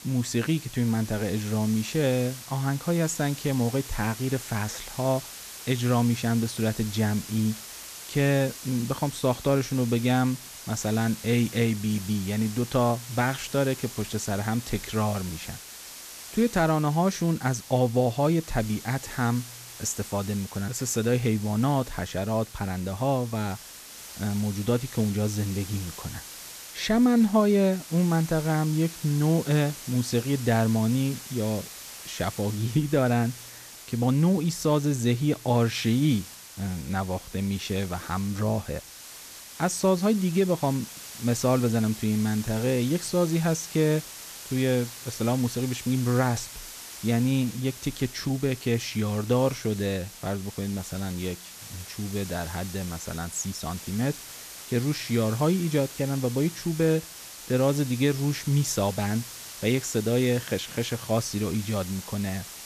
موسیقی که توی این منطقه اجرا میشه آهنگ هستند هستن که موقع تغییر فصل ها اجرا میشن به صورت جمعی که بخوام ساختارشون رو بگم مثلا A A B B یعنی دو تا بخش داره که پشت سر هم تکرار میشن توی ترانه هاشون از آواهای طبیعت هم استفاده میکنن مثل صدای حیوانات، حشرات، پرنده ها و موجوداتی که اونجا زندگی میکنن شمنهای اون منطقه هم یک نوع موسیقی درمانی یا شفاگیری دارن که با نوعی ساز ذهی آرشیی نواخته میشه و همراهه از سازهای دیگه بخوام مثال بزنم توی این منطقه یک سازی هست که توی اصطلاح موسیقی بهش میگیم رسب یعنی یک تیک چوبه که شیاردار شده فرض بکنید مثلا یک چوبه در حد مثلا سی سانتیمتر که روش شیارهایی ایجاد کردن و با یه چوب دراز دیگه روش میسابن و یک صدای خشخش خش خاصی رو ایجاد میکنه